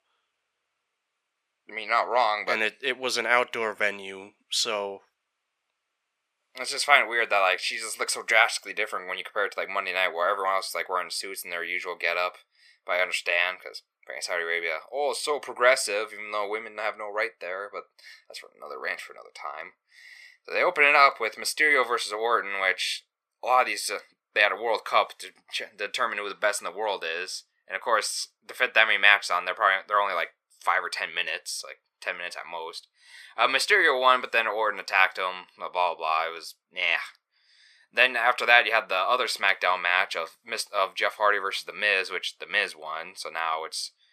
I mean, not wrong, but and it, it was an outdoor venue, so I just find it weird that like she just looks so drastically different when you compare it to like Monday Night, where everyone else is like wearing suits in their usual get up, If I understand, because Saudi Arabia, oh, so progressive, even though women have no right there. But that's for another ranch for another time. They open it up with Mysterio versus Orton, which a lot of these uh, they had a World Cup to, ch- to determine who the best in the world is, and of course to fit that many on, they're probably they're only like five or ten minutes, like ten minutes at most. Uh, Mysterio won, but then Orton attacked him. Blah blah blah. It was nah. Then after that, you had the other SmackDown match of of Jeff Hardy versus The Miz, which The Miz won. So now it's.